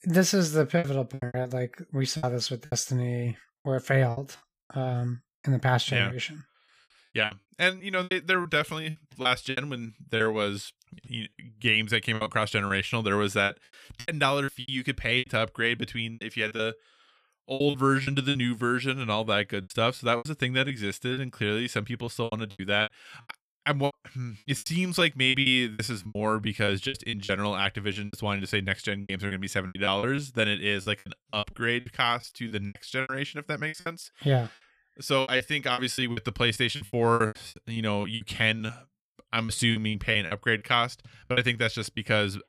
this is the pivotal point right like we saw this with destiny where it failed um in the past generation yeah, yeah. and you know they they were definitely last gen when there was games that came out cross-generational there was that $10 fee you could pay to upgrade between the, if you had the old version to the new version and all that good stuff so that was a thing that existed and clearly some people still want to do that what it seems like maybe this is more because just in general Activision is wanting to say next gen games are going to be $70 than it is like an upgrade cost to the next generation if that makes sense yeah so i think obviously with the PlayStation 4 you know you can I'm assuming pay paying upgrade cost, but I think that's just because